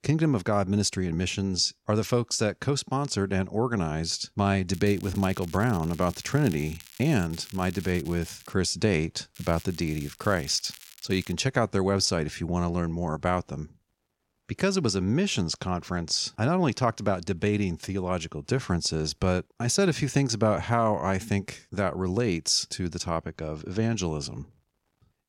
Kingdom of God Ministry and Missions are the folks that co-sponsored and organized my debate with Michael Brown about the Trinity and my debate with Chris Date about the deity of Christ so you can check out their website if you want to learn more about them. Because it was a missions conference, I not only talked about debating theological differences, but I said a few things about how I think that relates to the topic of evangelism.